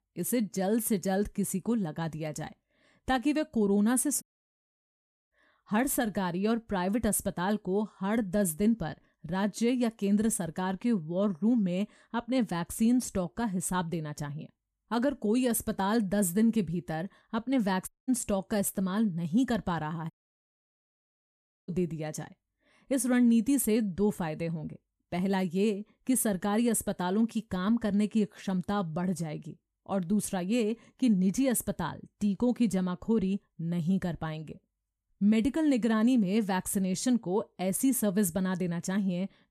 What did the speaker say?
इसे जल्द से जल्द किसी को लगा दिया जाए ताकि वे कोरोना से सुरक्षित हर सरकारी और प्राइवेट अस्पताल को हर दस दिन पर राज्य या केंद्र सरकार के वॉर रूम में अपने वैक्सीन स्टॉक का हिसाब देना चाहिए अगर कोई अस्पताल 10 दिन के भीतर अपने वैक्सीन स्टॉक का इस्तेमाल नहीं कर पा रहा है दे दिया जाए इस रणनीति से दो फायदे होंगे पहला ये कि सरकारी अस्पतालों की काम करने की क्षमता बढ़ जाएगी और दूसरा ये कि निजी अस्पताल टीकों की जमाखोरी नहीं कर पाएंगे मेडिकल निगरानी में वैक्सीनेशन को ऐसी सर्विस बना देना चाहिए